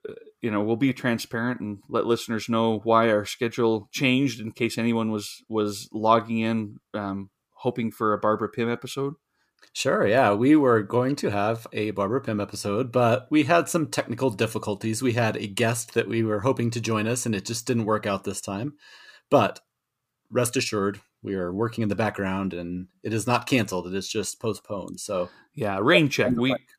you know we'll be transparent and let listeners know why our schedule changed in case anyone was was logging in um hoping for a Barbara Pym episode sure yeah we were going to have a Barbara Pym episode but we had some technical difficulties we had a guest that we were hoping to join us and it just didn't work out this time but Rest assured, we are working in the background, and it is not canceled. It is just postponed. So, yeah, rain check. We,